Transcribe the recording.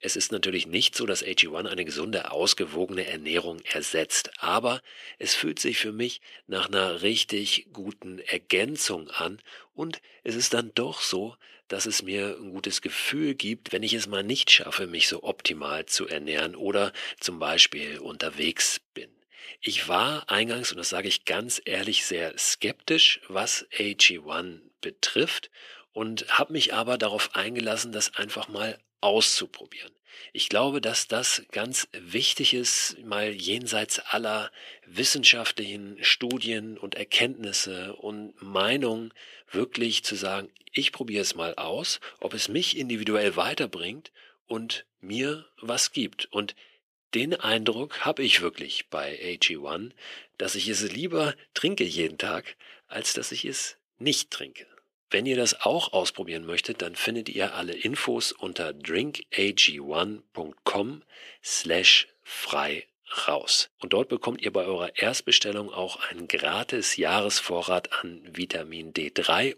Es ist natürlich nicht so, dass AG1 eine gesunde, ausgewogene Ernährung ersetzt, aber es fühlt sich für mich nach einer richtig guten Ergänzung an und es ist dann doch so, dass es mir ein gutes Gefühl gibt, wenn ich es mal nicht schaffe, mich so optimal zu ernähren oder zum Beispiel unterwegs bin. Ich war eingangs, und das sage ich ganz ehrlich, sehr skeptisch, was AG1 betrifft. Und habe mich aber darauf eingelassen, das einfach mal auszuprobieren. Ich glaube, dass das ganz wichtig ist, mal jenseits aller wissenschaftlichen Studien und Erkenntnisse und Meinung wirklich zu sagen, ich probiere es mal aus, ob es mich individuell weiterbringt und mir was gibt. Und den Eindruck habe ich wirklich bei AG1, dass ich es lieber trinke jeden Tag, als dass ich es nicht trinke. Wenn ihr das auch ausprobieren möchtet, dann findet ihr alle Infos unter drinkag1.com frei raus. Und dort bekommt ihr bei eurer Erstbestellung auch einen gratis Jahresvorrat an Vitamin D3